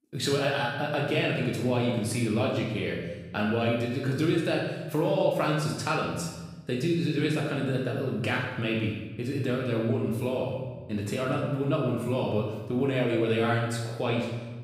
Um, so I, I, again, I think it's why you can see the logic here and why, because there is that for all France's talent, they do. There is that kind of that, that little gap, maybe there, there one flaw in the t- or not, not one flaw, but the one area where they aren't quite